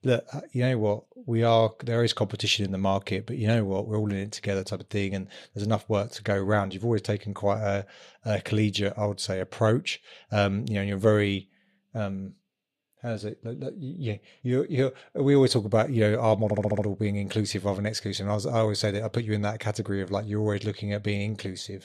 that uh, you know what, we are there is competition in the market, but you know what, we're all in it together, type of thing. And there's enough work to go around. You've always taken quite a, a collegiate, I would say, approach. Um, you know, and you're very. Um, as it, like, like, you, you, you're, We always talk about you know our model being inclusive rather than exclusive. And I, was, I always say that I put you in that category of like you're always looking at being